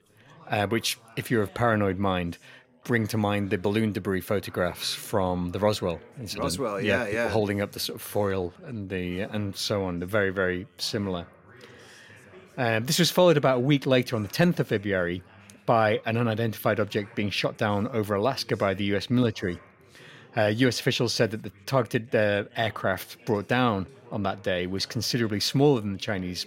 uh, which, if you're of paranoid mind, bring to mind the balloon debris photographs from the Roswell incident. Roswell, yeah, yeah. yeah. Holding up the sort of foil and, the, and so on. They're very, very similar. Um, this was followed about a week later on the 10th of February by an unidentified object being shot down over Alaska by the U.S. military. Uh, US officials said that the targeted uh, aircraft brought down on that day was considerably smaller than the Chinese